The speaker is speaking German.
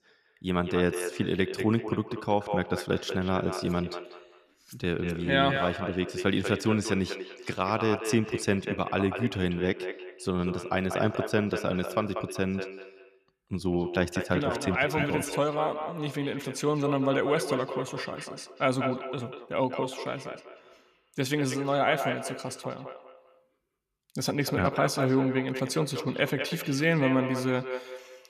Jemand, der jetzt viel Elektronikprodukte kauft, merkt das vielleicht schneller als jemand, der irgendwie ja. im Bereich unterwegs ist. Weil die Inflation ist ja nicht gerade 10% über alle Güter hinweg, sondern das eine ist 1%, das eine ist 20% und so gleich sich es halt genau. auf 10%. Und iPhone aus. wird jetzt teurer, nicht wegen der Inflation, sondern weil der US-Dollar-Kurs so scheiße ist. Also gut, also der Euro-Kurs so scheiße ist. Deswegen ist das neue iPhone jetzt so krass teuer. Das hat nichts mit ja. einer Preiserhöhung wegen Inflation zu tun. Effektiv gesehen, wenn man diese,